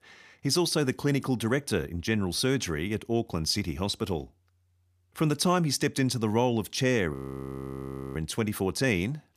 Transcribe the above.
He's also the Clinical Director in General Surgery at Auckland City Hospital. From the time he stepped into the role of chair in 2014,